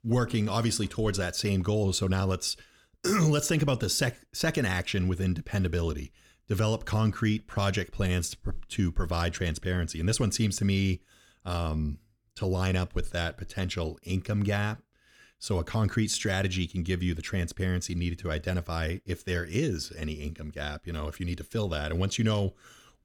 working obviously towards that same goal. So now let's let's think about the sec- second action within dependability: develop concrete project plans to, pr- to provide transparency. And this one seems to me um, to line up with that potential income gap. So a concrete strategy can give you the transparency needed to identify if there is any income gap. You know if you need to fill that, and once you know.